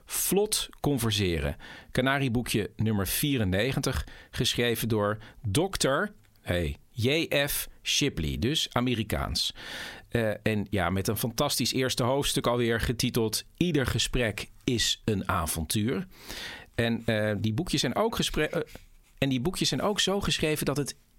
Vlot converseren. Canarieboekje nummer 94, geschreven door Dr. Hey, J.F. Shipley, dus Amerikaans. Uh, en ja, met een fantastisch eerste hoofdstuk alweer getiteld Ieder gesprek is een avontuur. En, uh, die boekjes zijn ook gesprek- uh, en die boekjes zijn ook zo geschreven dat het